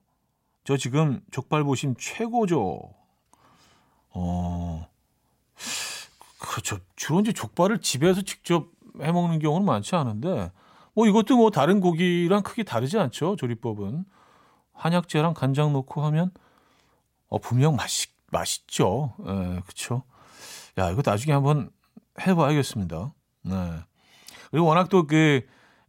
저 지금 족발 보신 최고죠 어~ 그 그렇죠. 주로 이제 족발을 집에서 직접 해 먹는 경우는 많지 않은데 뭐 이것도 뭐 다른 고기랑 크게 다르지 않죠 조리법은 한약재랑 간장 넣고 하면 어~ 분명 맛있, 맛있죠 예 네, 그쵸 그렇죠? 야 이거 나중에 한번 해 봐야겠습니다 네 그리고 워낙 또 그~